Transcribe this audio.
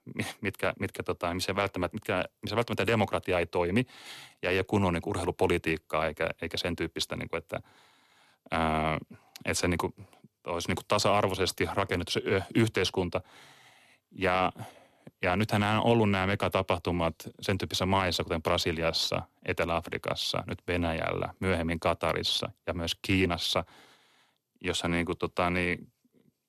mitkä, mitkä, tota, missä, välttämättä, välttämättä, demokratia ei toimi ja ei ole kunnon niin urheilupolitiikkaa eikä, eikä, sen tyyppistä, niin kuin, että, ö, että, se niin kuin, olisi niin kuin tasa-arvoisesti rakennettu se yhteiskunta. Ja, ja nythän nämä on ollut nämä megatapahtumat sen tyyppisissä maissa, kuten Brasiliassa, Etelä-Afrikassa, nyt Venäjällä, myöhemmin Katarissa ja myös Kiinassa, jossa niin, kuin, tota, niin